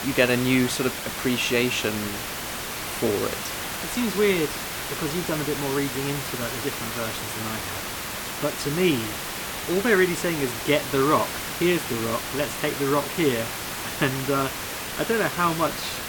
You get a new sort of appreciation for it. It seems weird. Because you've done a bit more reading into the, the different versions than I have, but to me, all they're really saying is, "Get the rock! Here's the rock! Let's take the rock here!" And uh, I don't know how much